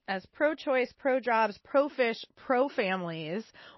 as pro-choice, pro-jobs, pro-fish, pro families.